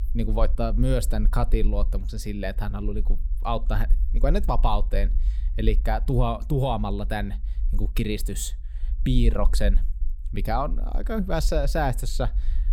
niin kuin voittaa myös tämän Katin luottamuksen sille, että hän haluaa niin kuin auttaa niin kuin hänet vapauteen, eli tuhoamalla tämän niin kuin kiristyspiirroksen, mikä on aika hyvässä säästössä